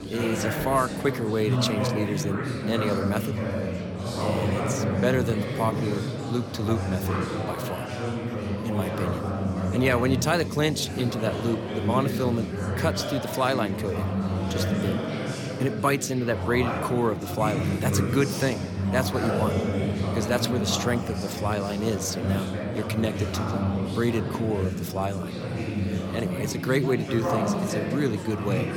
It's a far quicker way to change leaders than any other method. And it's better than the popular loop to loop method by far, in my opinion. And yeah, when you tie the clinch into that loop, the monofilament. Cuts through the fly line coating just a bit, and it bites into that braided core of the fly line. That's a good thing. That's what you want because that's where the strength of the fly line is. So now you're connected to the braided core of the fly line. Anyway, it's a great way to do things. It's a really good way